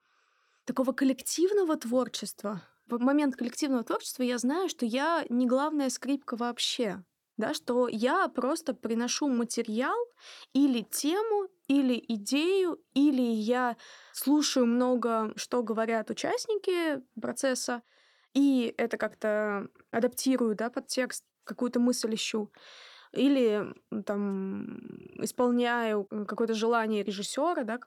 такого коллективного творчества, в момент коллективного творчества я знаю, что я не главная скрипка вообще. Да, что я просто приношу материал или тему или идею, или я слушаю много, что говорят участники процесса, и это как-то адаптирую да, под текст, какую-то мысль ищу, или там, исполняю какое-то желание режиссера, да,